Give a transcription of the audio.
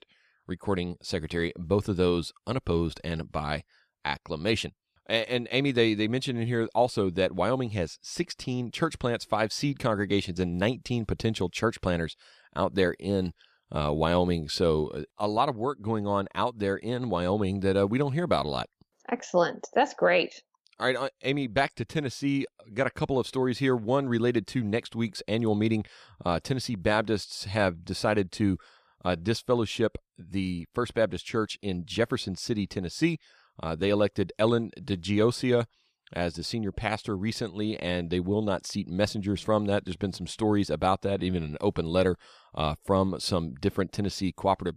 recording secretary. Both of those unopposed and by acclamation. And Amy, they, they mentioned in here also that Wyoming has 16 church plants, five seed congregations, and 19 potential church planters out there in uh, Wyoming. So, a lot of work going on out there in Wyoming that uh, we don't hear about a lot. Excellent. That's great. All right, Amy, back to Tennessee. Got a couple of stories here. One related to next week's annual meeting uh, Tennessee Baptists have decided to uh, disfellowship the First Baptist Church in Jefferson City, Tennessee. Uh, they elected Ellen DeGiosia as the senior pastor recently, and they will not seat messengers from that. There's been some stories about that, even an open letter uh, from some different Tennessee